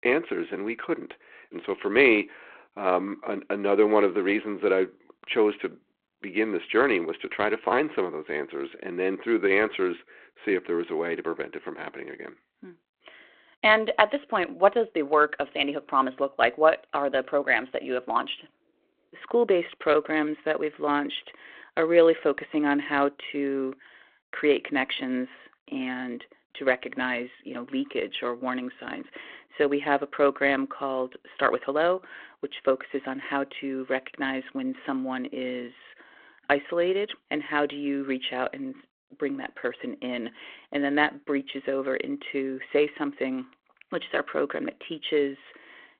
answers, and we couldn't. And so for me, um, an, another one of the reasons that I chose to begin this journey was to try to find some of those answers. And then through the answers, see if there was a way to prevent it from happening again and at this point what does the work of sandy hook promise look like what are the programs that you have launched the school-based programs that we've launched are really focusing on how to create connections and to recognize you know leakage or warning signs so we have a program called start with hello which focuses on how to recognize when someone is isolated and how do you reach out and bring that person in and then that breaches over into say something which is our program that teaches